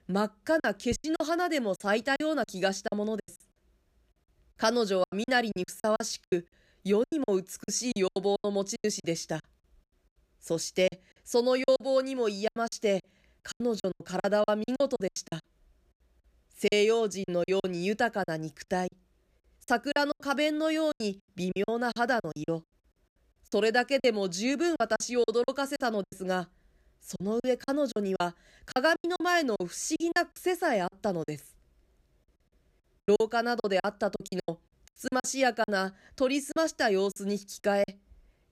真っ赤な消しの花でも咲いたような気がしたものです。彼女はみなりにふさわしく、世にも美しい要望の持ち主でした。そしてその要望にも言いやまして、彼女の体は見事でした。西洋人のように豊かな肉体、桜の花弁のように微妙な肌の色、それだけでも十分私を驚かせたのですが、その上彼女には鏡の前の不思議な癖さえあったのです。廊下などであった時のつつましやかな取り澄ました様子に引き換え